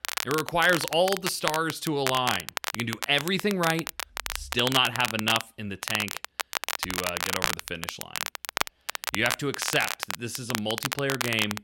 it requires all the stars to align you can do everything right still not have enough in the tank to uh, get over the finish line you have to accept that this is a multiplayer game